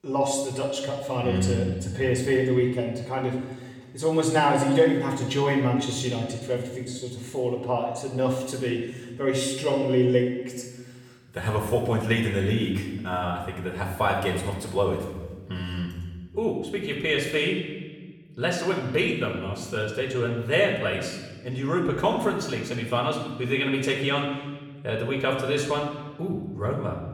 lost the Dutch Cup final mm. to, to PSV at the weekend. To kind of, it's almost now as you don't even have to join Manchester United for everything to sort of fall apart. It's enough to be very strongly linked. They have a four point lead in the league. Uh, I think they'd have five games not to blow it. Mm. Ooh, speaking of PSV, Leicester went and beat them last Thursday to earn their place. In the Europa Conference League semi-finals, who they're going to be taking on uh, the week after this one? Ooh, Roma!